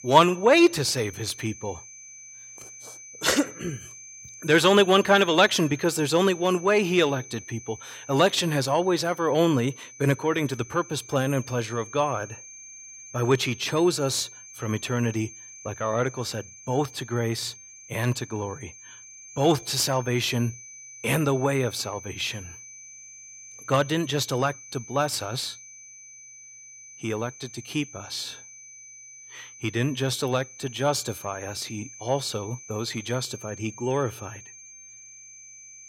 one way to save his people There's only one kind of election because there's only one way he elected people. Election has always, ever, only been according to the purpose, plan, and pleasure of God, by which he chose us from eternity, like our article said, both to grace and to glory, both to salvation and the way of salvation. God didn't just elect to bless us, he elected to keep us. He didn't just elect to justify us, he also, those he justified, he glorified.